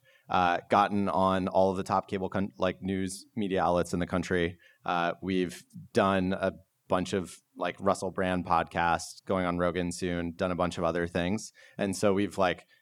gotten on all of the top cable con- like news media outlets in the country uh, we've done a bunch of like russell brand podcasts going on rogan soon done a bunch of other things and so we've like